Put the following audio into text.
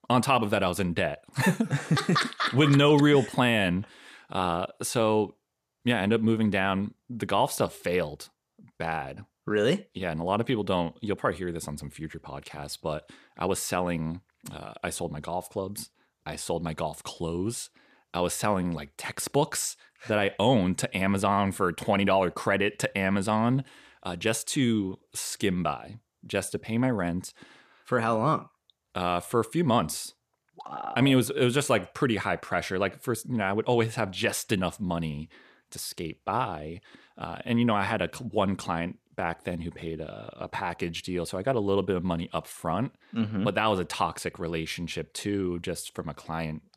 On top of that, I was in debt with no real plan. Uh, so, yeah, I ended up moving down. The golf stuff failed bad. Really? Yeah. And a lot of people don't, you'll probably hear this on some future podcasts, but I was selling, uh, I sold my golf clubs, I sold my golf clothes. I was selling like textbooks that I owned to Amazon for $20 credit to Amazon uh, just to skim by, just to pay my rent. For how long? Uh, for a few months. Wow. I mean, it was it was just like pretty high pressure. Like, first, you know, I would always have just enough money to skate by. Uh, and, you know, I had a, one client back then who paid a, a package deal so i got a little bit of money upfront, mm-hmm. but that was a toxic relationship too just from a client